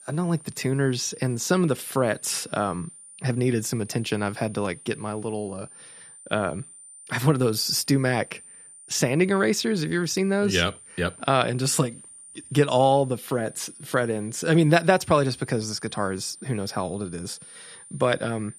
i don't like the tuners and some of the frets um have needed some attention i've had to like get my little uh um i have one of those stumac sanding erasers have you ever seen those yep yep uh, and just like Get all the frets, fret ends. I mean, that, that's probably just because this guitar is, who knows how old it is. But um,